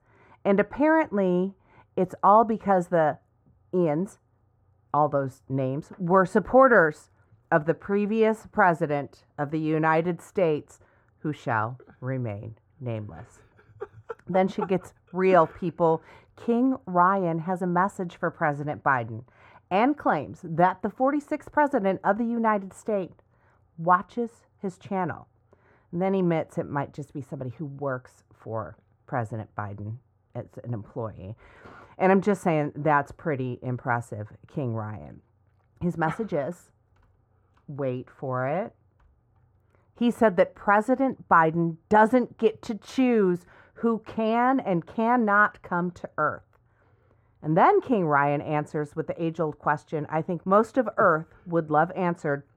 and apparently it's all because the Ians, all those names, were supporters of the previous president of the United States. Who shall remain nameless? then she gets real people. King Ryan has a message for President Biden and claims that the 46th president of the United States watches his channel. And then he admits it might just be somebody who works for President Biden as an employee. And I'm just saying that's pretty impressive, King Ryan. His message is wait for it. He said that President Biden doesn't get to choose who can and cannot come to Earth. And then King Ryan answers with the age-old question I think most of Earth would love answered.